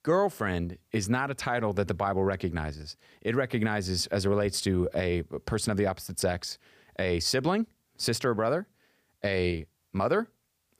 girlfriend is not a title that the Bible recognizes it recognizes as it relates to a person of the opposite sex a sibling sister or brother, a mother